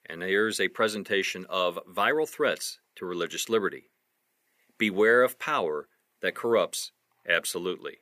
and here's a presentation of Viral Threats to Religious Liberty Beware of Power That Corrupts Absolutely.